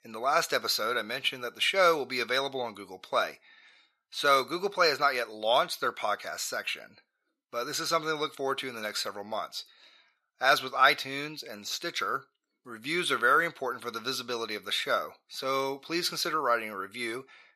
In the last episode, I mentioned that the show will be available on Google Play. So Google Play has not yet launched their podcast section, but this is something to look forward to in the next several months. As with iTunes and Stitcher, reviews are very important for the visibility of the show. So please consider writing a review